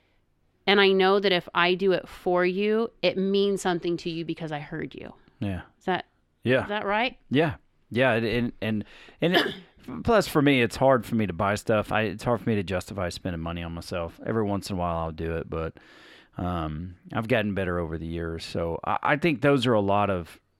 and I know that if I do it for you, it means something to you because I heard you. Yeah. Is that, yeah. Is that right? Yeah, yeah. And and, and it, plus for me, it's hard for me to buy stuff. I, it's hard for me to justify spending money on myself. Every once in a while, I'll do it, but um, I've gotten better over the years. So I, I think those are a lot of